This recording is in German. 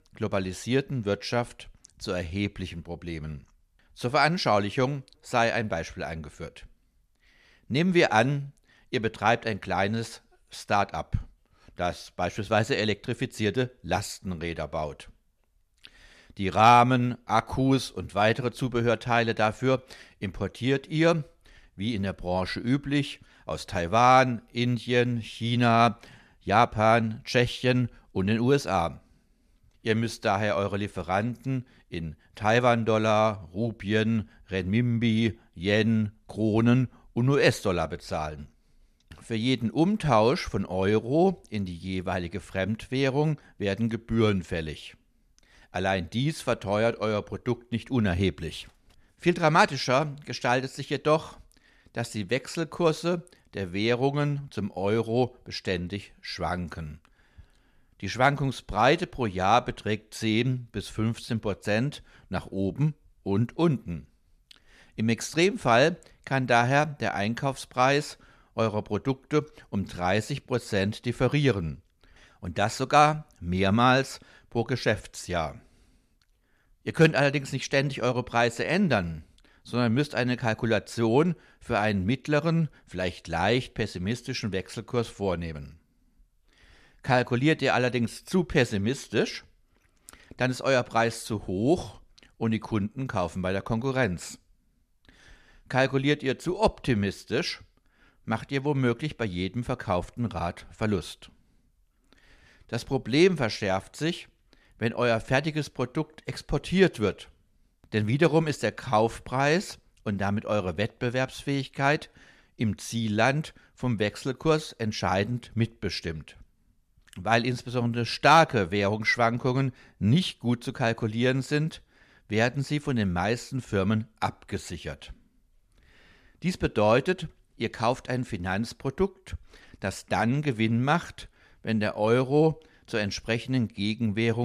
globalisierten Wirtschaft zu erheblichen Problemen. Zur Veranschaulichung sei ein Beispiel eingeführt. Nehmen wir an, ihr betreibt ein kleines Start-up, das beispielsweise elektrifizierte Lastenräder baut. Die Rahmen, Akkus und weitere Zubehörteile dafür importiert ihr, wie in der Branche üblich, aus Taiwan, Indien, China, Japan, Tschechien und den USA. Ihr müsst daher eure Lieferanten in Taiwan-Dollar, Rupien, Renminbi, Yen, Kronen und US-Dollar bezahlen. Für jeden Umtausch von Euro in die jeweilige Fremdwährung werden Gebühren fällig. Allein dies verteuert euer Produkt nicht unerheblich. Viel dramatischer gestaltet sich jedoch, dass die Wechselkurse der Währungen zum Euro beständig schwanken. Die Schwankungsbreite pro Jahr beträgt 10 bis 15 Prozent nach oben und unten. Im Extremfall kann daher der Einkaufspreis eurer Produkte um 30 Prozent differieren und das sogar mehrmals pro Geschäftsjahr. Ihr könnt allerdings nicht ständig eure Preise ändern, sondern müsst eine Kalkulation für einen mittleren, vielleicht leicht pessimistischen Wechselkurs vornehmen. Kalkuliert ihr allerdings zu pessimistisch, dann ist euer Preis zu hoch und die Kunden kaufen bei der Konkurrenz. Kalkuliert ihr zu optimistisch, macht ihr womöglich bei jedem verkauften Rad Verlust. Das Problem verschärft sich, wenn euer fertiges Produkt exportiert wird. Denn wiederum ist der Kaufpreis und damit eure Wettbewerbsfähigkeit im Zielland vom Wechselkurs entscheidend mitbestimmt. Weil insbesondere starke Währungsschwankungen nicht gut zu kalkulieren sind, werden sie von den meisten Firmen abgesichert. Dies bedeutet, ihr kauft ein Finanzprodukt, das dann Gewinn macht, wenn der Euro zur entsprechenden